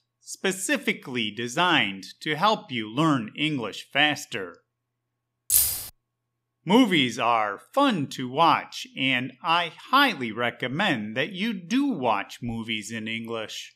specifically designed to help you learn English faster. Movies are fun to watch, and I highly recommend that you do watch movies in English,